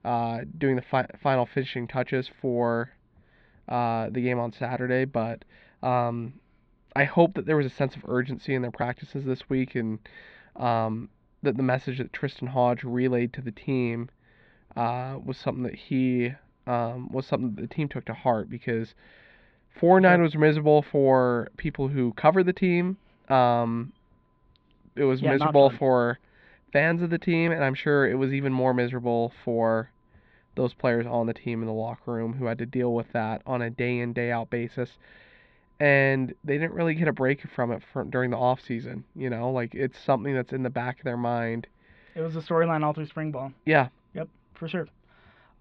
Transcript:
doing the fi- final finishing touches for uh, the game on Saturday. But um, I hope that there was a sense of urgency in their practices this week and um, that the message that Tristan Hodge relayed to the team uh, was something that he. Um, was something that the team took to heart because four nine was miserable for people who covered the team. Um, it was yeah, miserable sure. for fans of the team, and I'm sure it was even more miserable for those players on the team in the locker room who had to deal with that on a day in day out basis. And they didn't really get a break from it for, during the offseason. You know, like it's something that's in the back of their mind. It was a storyline all through spring ball. Yeah. Yep. For sure.